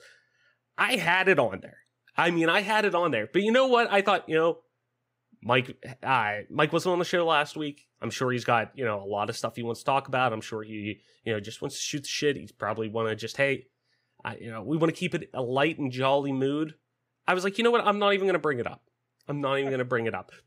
i had it on there i mean i had it on there but you know what i thought you know mike uh, mike wasn't on the show last week i'm sure he's got you know a lot of stuff he wants to talk about i'm sure he you know just wants to shoot the shit he's probably want to just hey i you know we want to keep it a light and jolly mood i was like you know what i'm not even going to bring it up i'm not even going to bring it up